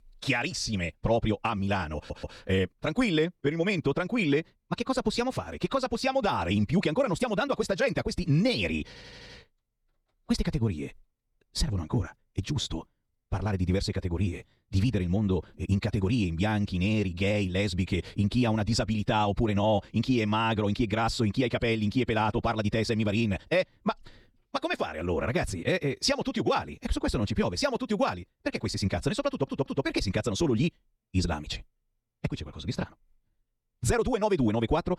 chiarissime proprio a Milano. E tranquille, per il momento, tranquille? Ma che cosa possiamo fare? Che cosa possiamo dare in più che ancora non stiamo dando a questa gente, a questi neri? Queste categorie servono ancora. È giusto parlare di diverse categorie. Dividere il mondo in categorie, in bianchi, neri, gay, lesbiche, in chi ha una disabilità oppure no, in chi è magro, in chi è grasso, in chi ha i capelli, in chi è pelato, parla di te, semivarin, eh? Ma, ma come fare allora ragazzi? Eh, eh, siamo tutti uguali e su questo non ci piove: siamo tutti uguali perché questi si incazzano e soprattutto perché si incazzano solo gli islamici? E qui c'è qualcosa di strano.